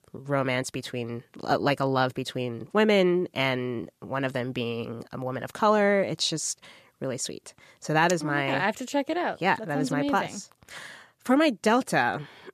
romance between uh, like a love between women and one of them being a woman of color it's just really sweet so that is my okay, i have to check it out yeah that, that is my amazing. plus for my delta